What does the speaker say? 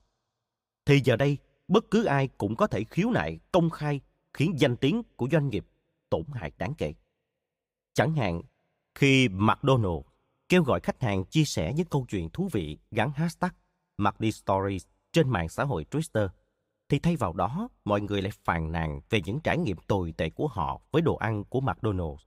thì giờ đây bất cứ ai cũng có thể khiếu nại công khai khiến danh tiếng của doanh nghiệp tổn hại đáng kể. Chẳng hạn, khi McDonald kêu gọi khách hàng chia sẻ những câu chuyện thú vị gắn hashtag MacDStories trên mạng xã hội Twitter, thì thay vào đó mọi người lại phàn nàn về những trải nghiệm tồi tệ của họ với đồ ăn của McDonald's.